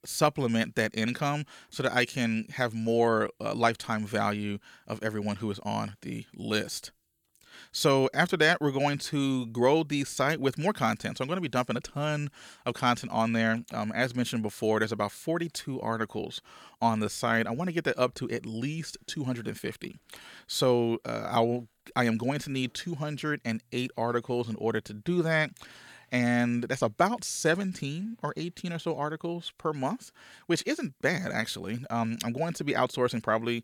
supplement that income so that i can have more uh, lifetime value of everyone who is on the list so after that we're going to grow the site with more content so i'm going to be dumping a ton of content on there um, as mentioned before there's about 42 articles on the site i want to get that up to at least 250 so uh, i will i am going to need 208 articles in order to do that and that's about 17 or 18 or so articles per month, which isn't bad actually. Um, I'm going to be outsourcing probably